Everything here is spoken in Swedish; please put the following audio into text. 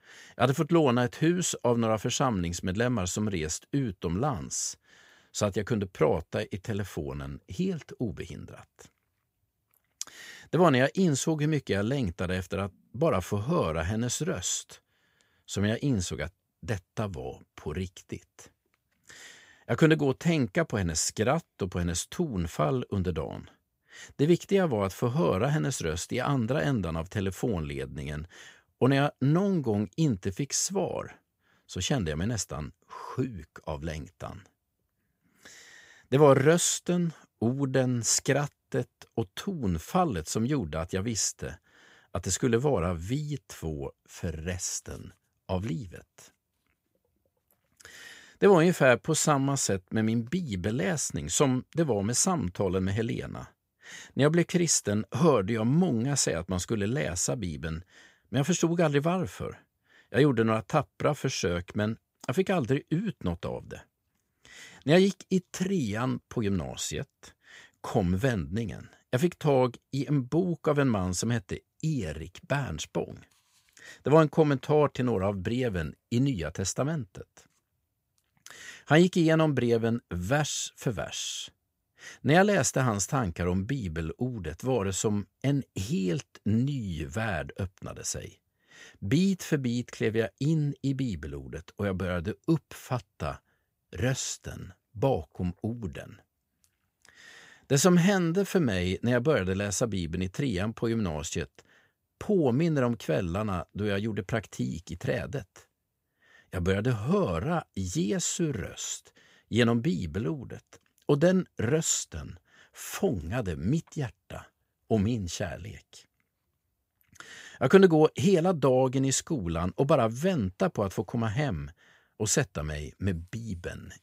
Jag hade fått låna ett hus av några församlingsmedlemmar som rest utomlands så att jag kunde prata i telefonen helt obehindrat. Det var när jag insåg hur mycket jag längtade efter att bara få höra hennes röst som jag insåg att detta var på riktigt. Jag kunde gå och tänka på hennes skratt och på hennes tonfall under dagen. Det viktiga var att få höra hennes röst i andra änden av telefonledningen och när jag någon gång inte fick svar så kände jag mig nästan sjuk av längtan. Det var rösten, orden, skrattet och tonfallet som gjorde att jag visste att det skulle vara vi två för resten av livet. Det var ungefär på samma sätt med min bibelläsning som det var med samtalen med Helena. När jag blev kristen hörde jag många säga att man skulle läsa Bibeln men jag förstod aldrig varför. Jag gjorde några tappra försök men jag fick aldrig ut något av det. När jag gick i trean på gymnasiet kom vändningen. Jag fick tag i en bok av en man som hette Erik Bernsbong. Det var en kommentar till några av breven i Nya testamentet. Han gick igenom breven vers för vers. När jag läste hans tankar om bibelordet var det som en helt ny värld öppnade sig. Bit för bit klev jag in i bibelordet och jag började uppfatta rösten bakom orden. Det som hände för mig när jag började läsa Bibeln i trean på gymnasiet påminner om kvällarna då jag gjorde praktik i trädet. Jag började höra Jesu röst genom bibelordet och den rösten fångade mitt hjärta och min kärlek. Jag kunde gå hela dagen i skolan och bara vänta på att få komma hem och sätta mig med Bibeln